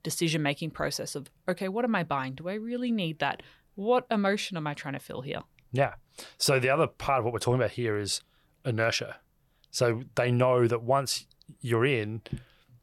decision making process of okay what am i buying do i really need that what emotion am i trying to feel here yeah so the other part of what we're talking about here is inertia so they know that once you're in